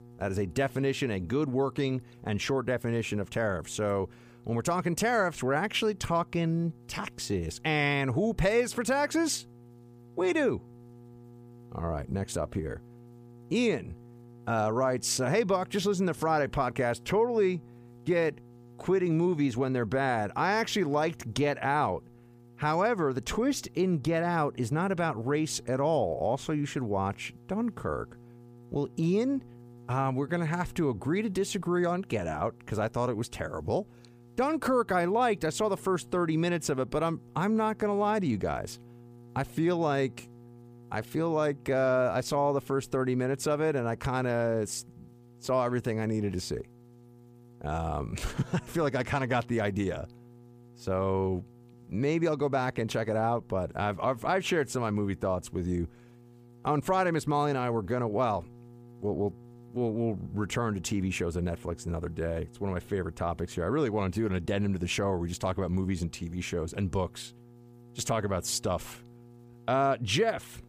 That is a definition, a good working and short definition of tariff. So when we're talking tariffs, we're actually talking taxes. and who pays for taxes? we do. all right, next up here. ian uh, writes, uh, hey, buck, just listen to friday podcast. totally get quitting movies when they're bad. i actually liked get out. however, the twist in get out is not about race at all. also, you should watch dunkirk. well, ian, uh, we're going to have to agree to disagree on get out because i thought it was terrible. Dunkirk I liked I saw the first 30 minutes of it but i'm I'm not gonna lie to you guys I feel like I feel like uh, I saw the first 30 minutes of it and I kind of saw everything I needed to see um, I feel like I kind of got the idea so maybe I'll go back and check it out but i've I've, I've shared some of my movie thoughts with you on Friday Miss Molly and I were gonna well we'll, we'll We'll, we'll return to TV shows on Netflix another day. It's one of my favorite topics here. I really want to do an addendum to the show where we just talk about movies and TV shows and books. Just talk about stuff. Uh, Jeff